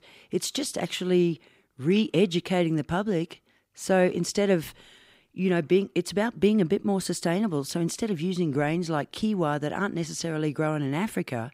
it's just actually re-educating the public so instead of, you know, being it's about being a bit more sustainable. So instead of using grains like kiwa that aren't necessarily grown in Africa,